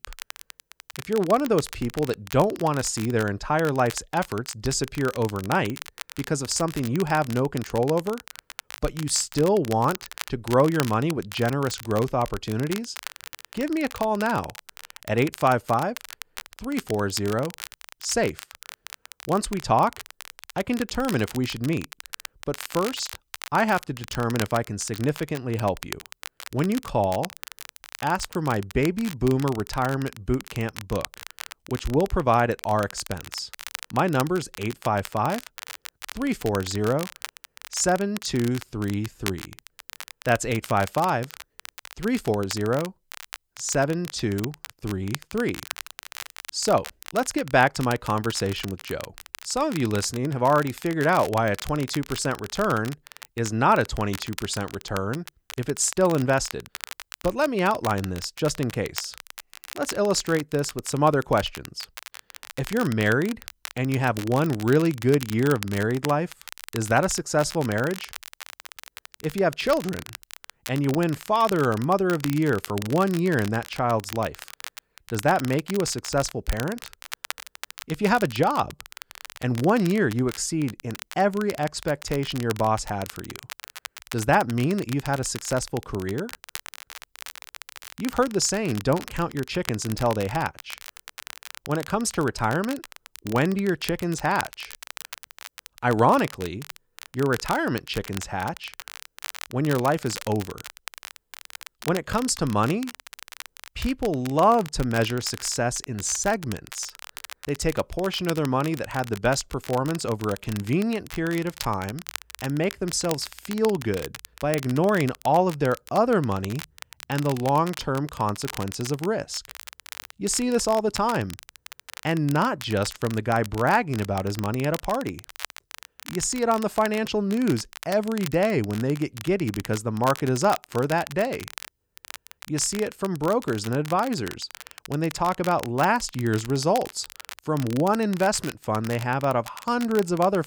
If you're one of those people that don't want to see their entire life's efforts disappear overnight because of something you have no control over, but you still want to grow your money with generous growth opportunities, Give me a call now at 855 340 SAFE. Once we talk, I can determine if we should meet. But first, I have to determine if I can significantly help you. When you call, ask for my Baby Boomer Retirement Boot Camp book, which we'll provide at our expense. My number is 855 340 7233. That's 855 340 7233 So, let's get back to my conversation with Joe. Some of you listening have already figured out why a 22% return is not a 22% return if it's still invested. But let me outline this just in case. Let's illustrate this with some other questions. If you're married and you have one really good year of married life, is that a successful marriage? If you have children, and you win Father or Mother of the Year for one year in that child's life, does that make you a successful parent? If you have a job and one year you exceed in every expectation your boss had for you, does that mean that you've had a successful career? You've heard the saying, don't count your chickens until they hatch. When it comes to retirement, when do your chickens hatch? Ironically, your retirement chickens hatch. When your life is over, when it comes to money, people love to measure success in segments. They take a portion of their money that had the best performance over a convenient period of time and make themselves feel good by ignoring all of their other money and the long term consequences of risk. You see this all the time, and not just from the guy bragging about his money at a party. You see it on the financial news every day when they get giddy because the market is up for that day. You see it from brokers and advisors when they talk about last year's results from one investment fund they have out of hundreds of other